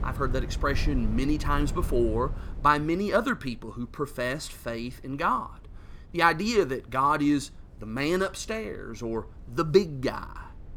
i've heard that expression many times before by many other people who professed faith in god the idea that god is the man upstairs, or the big guy.